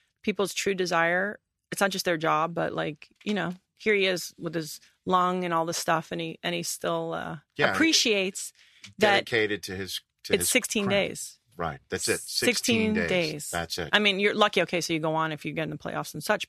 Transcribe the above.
people's true desire it's not just their job but like you know here he is with his lung and all the stuff and he and he still uh yeah, appreciates that dedicated to his to it's his 16 craft. days Right. That's it. 16, 16 days. days. That's it. I mean, you're lucky. Okay. So you go on if you get in the playoffs and such.